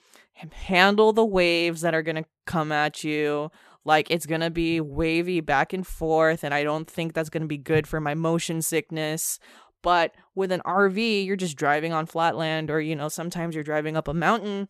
handle the waves that are gonna come at you. Like it's gonna be wavy back and forth, and I don't think that's gonna be good for my motion sickness. But with an r v you're just driving on flatland or you know sometimes you're driving up a mountain